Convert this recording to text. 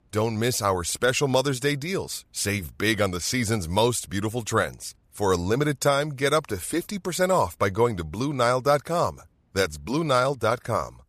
Don't miss our special Mother's Day deals. Save big on the season's most beautiful trends. For a limited time, get up to 50% off by going to Bluenile.com. That's Bluenile.com.